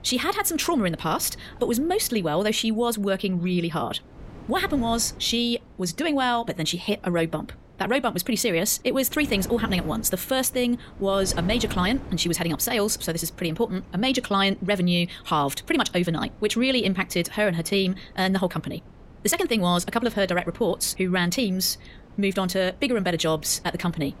She had had some trauma in the past, but was mostly well, though she was working really hard. What happened was she was doing well, but then she hit a road bump that road bump was pretty serious it was three things all happening at once the first thing was a major client and she was heading up sales so this is pretty important a major client revenue halved pretty much overnight which really impacted her and her team and the whole company the second thing was a couple of her direct reports who ran teams moved on to bigger and better jobs at the company